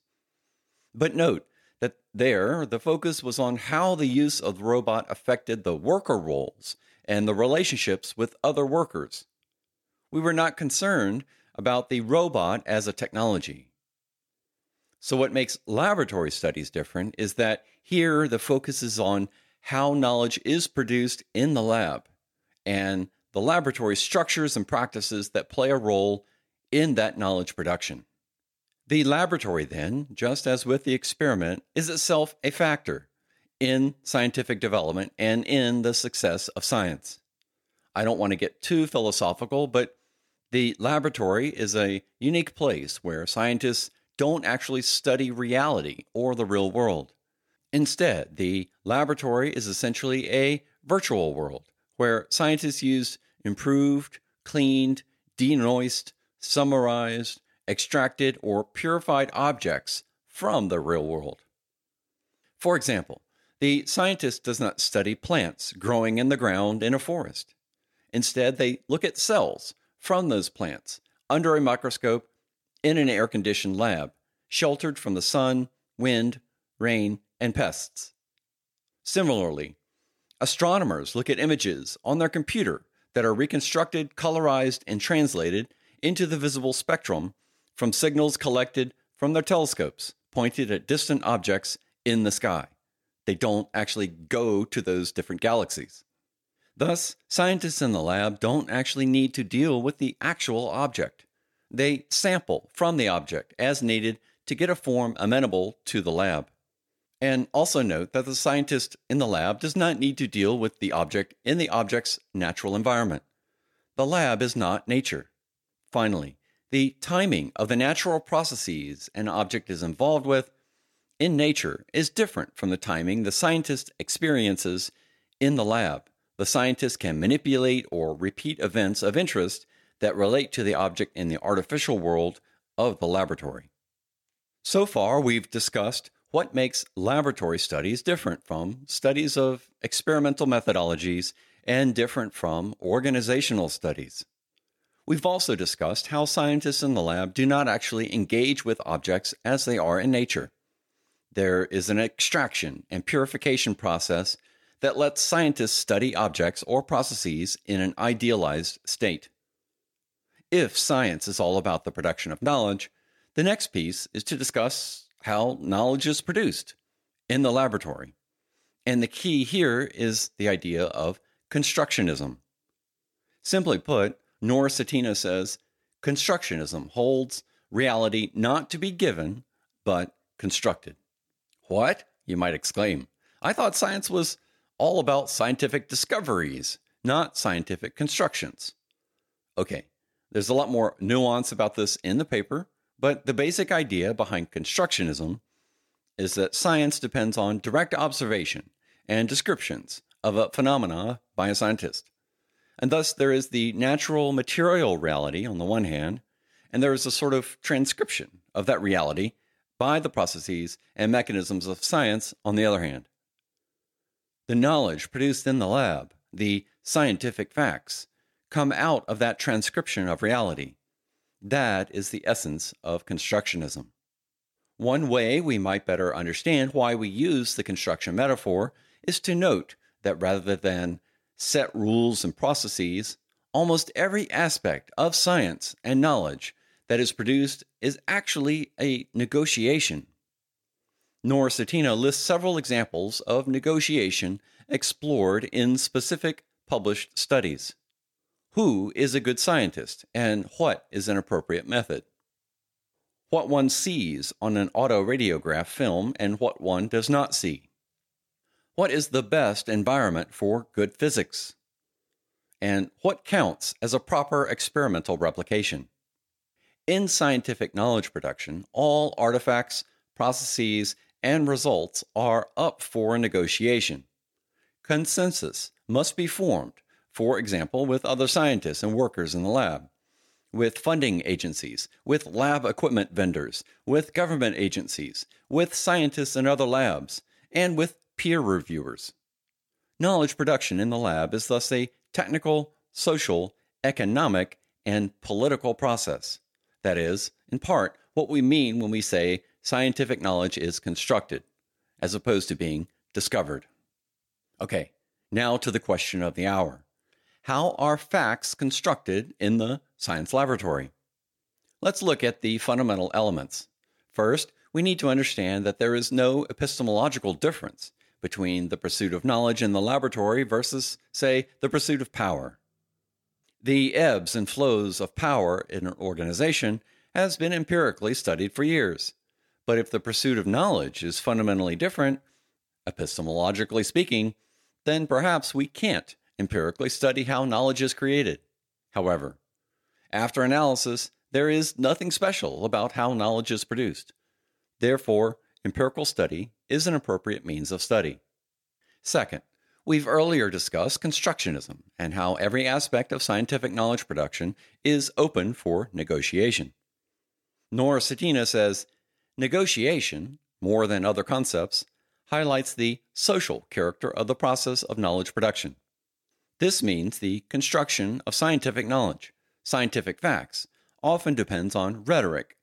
But note, that there, the focus was on how the use of the robot affected the worker roles and the relationships with other workers. We were not concerned about the robot as a technology. So what makes laboratory studies different is that here the focus is on how knowledge is produced in the lab and the laboratory structures and practices that play a role in that knowledge production. The laboratory then, just as with the experiment, is itself a factor in scientific development and in the success of science. I don't want to get too philosophical, but the laboratory is a unique place where scientists don't actually study reality or the real world. Instead, the laboratory is essentially a virtual world where scientists use improved, cleaned, denoised, summarized Extracted or purified objects from the real world. For example, the scientist does not study plants growing in the ground in a forest. Instead, they look at cells from those plants under a microscope in an air conditioned lab, sheltered from the sun, wind, rain, and pests. Similarly, astronomers look at images on their computer that are reconstructed, colorized, and translated into the visible spectrum. From signals collected from their telescopes pointed at distant objects in the sky. They don't actually go to those different galaxies. Thus, scientists in the lab don't actually need to deal with the actual object. They sample from the object as needed to get a form amenable to the lab. And also note that the scientist in the lab does not need to deal with the object in the object's natural environment. The lab is not nature. Finally, the timing of the natural processes an object is involved with in nature is different from the timing the scientist experiences in the lab. The scientist can manipulate or repeat events of interest that relate to the object in the artificial world of the laboratory. So far, we've discussed what makes laboratory studies different from studies of experimental methodologies and different from organizational studies. We've also discussed how scientists in the lab do not actually engage with objects as they are in nature. There is an extraction and purification process that lets scientists study objects or processes in an idealized state. If science is all about the production of knowledge, the next piece is to discuss how knowledge is produced in the laboratory. And the key here is the idea of constructionism. Simply put, nor Satina says, constructionism holds reality not to be given, but constructed. What? You might exclaim. I thought science was all about scientific discoveries, not scientific constructions. Okay, there's a lot more nuance about this in the paper, but the basic idea behind constructionism is that science depends on direct observation and descriptions of a phenomena by a scientist. And thus, there is the natural material reality on the one hand, and there is a sort of transcription of that reality by the processes and mechanisms of science on the other hand. The knowledge produced in the lab, the scientific facts, come out of that transcription of reality. That is the essence of constructionism. One way we might better understand why we use the construction metaphor is to note that rather than Set rules and processes, almost every aspect of science and knowledge that is produced is actually a negotiation. Nor Satina lists several examples of negotiation explored in specific published studies. Who is a good scientist, and what is an appropriate method? What one sees on an autoradiograph film and what one does not see? What is the best environment for good physics? And what counts as a proper experimental replication? In scientific knowledge production, all artifacts, processes, and results are up for negotiation. Consensus must be formed, for example, with other scientists and workers in the lab, with funding agencies, with lab equipment vendors, with government agencies, with scientists in other labs, and with Peer reviewers. Knowledge production in the lab is thus a technical, social, economic, and political process. That is, in part, what we mean when we say scientific knowledge is constructed, as opposed to being discovered. Okay, now to the question of the hour How are facts constructed in the science laboratory? Let's look at the fundamental elements. First, we need to understand that there is no epistemological difference between the pursuit of knowledge in the laboratory versus say the pursuit of power the ebbs and flows of power in an organization has been empirically studied for years but if the pursuit of knowledge is fundamentally different epistemologically speaking then perhaps we can't empirically study how knowledge is created however after analysis there is nothing special about how knowledge is produced therefore empirical study is an appropriate means of study second we've earlier discussed constructionism and how every aspect of scientific knowledge production is open for negotiation nora sedina says negotiation more than other concepts highlights the social character of the process of knowledge production this means the construction of scientific knowledge scientific facts often depends on rhetoric